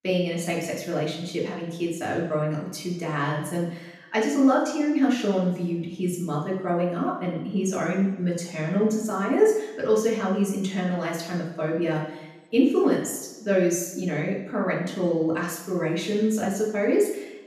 being in a same sex relationship, having kids that are growing up with two dads. And I just loved hearing how Sean viewed his mother growing up and his own maternal desires, but also how he's internalized homophobia influenced those you know parental aspirations I suppose